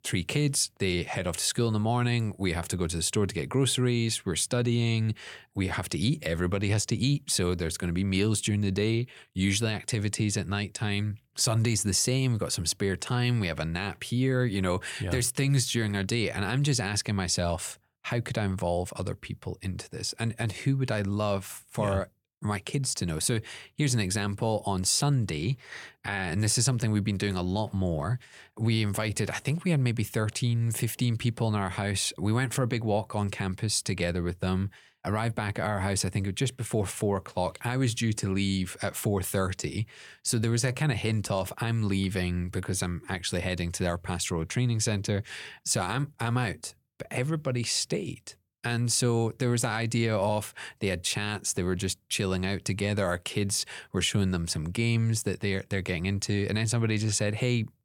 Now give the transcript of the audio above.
three kids. They head off to school in the morning. We have to go to the store to get groceries. We're studying. We have to eat. Everybody has to eat. So, there's going to be meals during the day, usually activities at nighttime. Sunday's the same. We've got some spare time. We have a nap here. You know, yeah. there's things during our day. And I'm just asking myself, how could i involve other people into this and and who would i love for yeah. my kids to know so here's an example on sunday uh, and this is something we've been doing a lot more we invited i think we had maybe 13 15 people in our house we went for a big walk on campus together with them arrived back at our house i think it was just before 4 o'clock i was due to leave at 4.30 so there was a kind of hint of i'm leaving because i'm actually heading to our pastoral training centre so i'm, I'm out Everybody stayed, and so there was that idea of they had chats, they were just chilling out together. Our kids were showing them some games that they're they're getting into, and then somebody just said, "Hey,